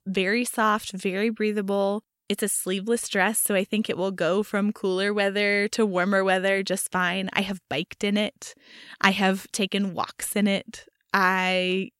very soft, very breathable it's a sleeveless dress so i think it will go from cooler weather to warmer weather just fine i have biked in it i have taken walks in it i